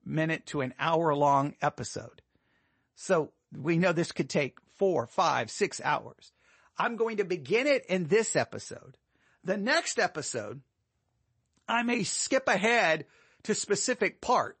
minute to an hour long episode. So we know this could take four, five, six hours. I'm going to begin it in this episode. The next episode, I may skip ahead to specific